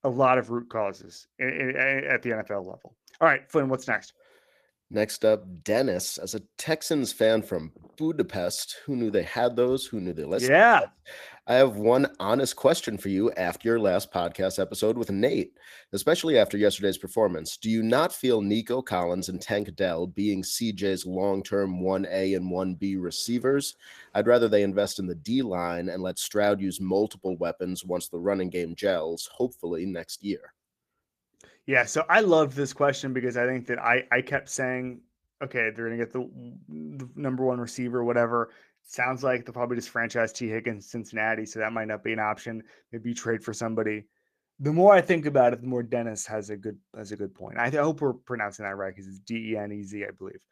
a lot of root causes in, in, in, at the nfl level all right flynn what's next Next up, Dennis, as a Texans fan from Budapest, who knew they had those? Who knew they listened? Yeah. To I have one honest question for you after your last podcast episode with Nate, especially after yesterday's performance. Do you not feel Nico Collins and Tank Dell being CJ's long term 1A and 1B receivers? I'd rather they invest in the D line and let Stroud use multiple weapons once the running game gels, hopefully next year. Yeah, so I love this question because I think that I, I kept saying, okay, they're going to get the, the number one receiver, whatever. Sounds like they'll probably just franchise T. Higgins, Cincinnati, so that might not be an option. Maybe trade for somebody. The more I think about it, the more Dennis has a good, has a good point. I, th- I hope we're pronouncing that right because it's D-E-N-E-Z, I believe.